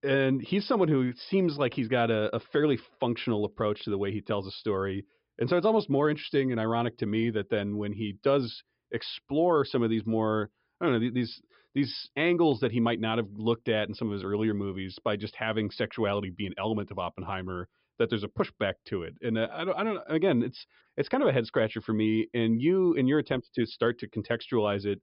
and he's someone who seems like he's got a, a fairly functional approach to the way he tells a story. And so it's almost more interesting and ironic to me that then when he does explore some of these more. I don't know these these angles that he might not have looked at in some of his earlier movies by just having sexuality be an element of Oppenheimer that there's a pushback to it. And I don't, I don't know. again it's it's kind of a head scratcher for me and you in your attempt to start to contextualize it